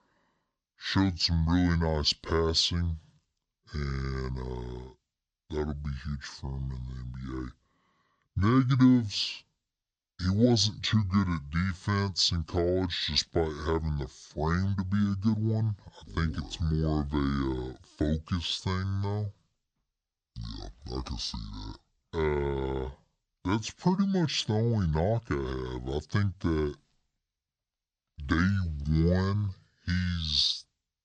showed some really nice passing, and uh, that'll be huge for him in the NBA. Negatives, he wasn't too good at defense in college, despite having the frame to be a good one. I Boy. think it's more of a uh, focus thing, though. Yeah, I can see that. Uh, that's pretty much the only knock I have. I think that day one, he's